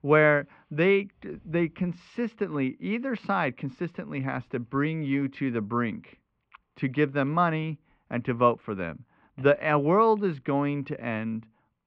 where they they consistently, either side consistently has to bring you to the brink to give them money and to vote for them. The world is going to end